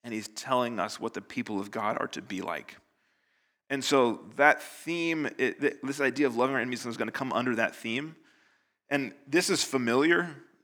and he's telling us what the people of God are to be like. And so that theme, it, this idea of loving our enemies, is going to come under that theme. And this is familiar.